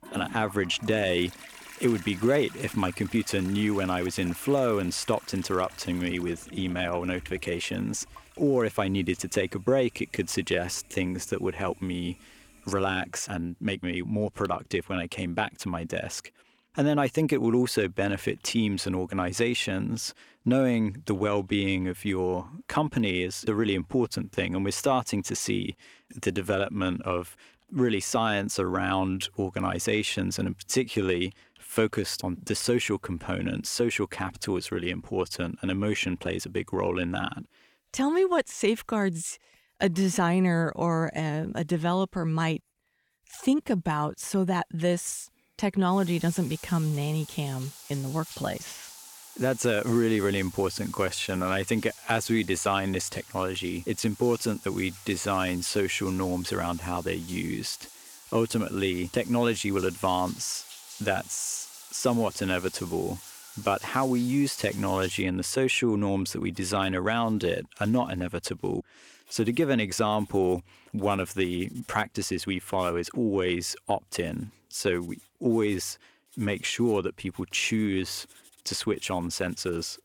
an average day, it would be great if my computer knew when I was in flow and stopped interrupting me with email notifications. Or if I needed to take a break, it could suggest things that would help me relax and make me more productive when I came back to my desk. And then I think it will also benefit teams and organizations. Knowing the well being of your company is a really important thing. And we're starting to see the development of really science around organizations and particularly focused on the social components. Social capital is really important and emotion plays a big role in that. Tell me what safeguards a designer or a, a developer might think about so that this. Technology doesn't become nanny cam in the workplace? That's a really, really important question. And I think as we design this technology, it's important that we design social norms around how they're used. Ultimately, technology will advance. That's somewhat inevitable. But how we use technology and the social norms that we design around it are not inevitable. So, to give an example, one of the practices we follow is always opt in. So, we always make sure that people choose to switch on sensors